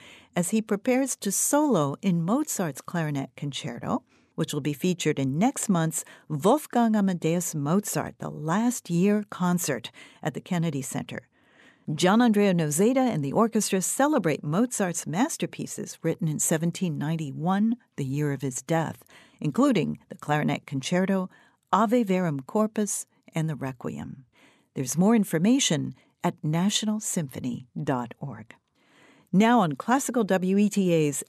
as he prepares to solo in Mozart's clarinet concerto, which will be featured in next month's Wolfgang Amadeus Mozart, the Last Year Concert at the Kennedy Center. Gian Andrea Nozeda and the orchestra celebrate Mozart's masterpieces written in 1791, the year of his death, including the Clarinet Concerto, Ave Verum Corpus, and the Requiem. There's more information at nationalsymphony.org. Now, on Classical WETA's